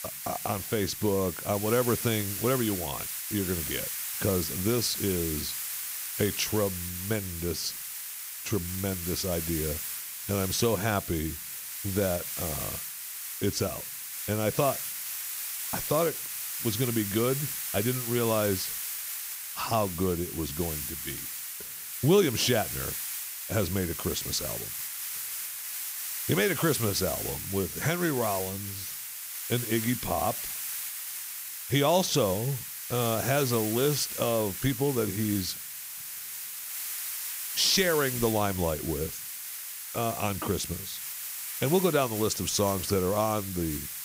on Facebook, on whatever thing whatever you want you're going to get because this is a tremendous tremendous idea. And I'm so happy that uh, it's out. And I thought, I thought it was going to be good. I didn't realize how good it was going to be. William Shatner has made a Christmas album. He made a Christmas album with Henry Rollins and Iggy Pop. He also uh, has a list of people that he's sharing the limelight with. Uh, on Christmas, and we'll go down the list of songs that are on the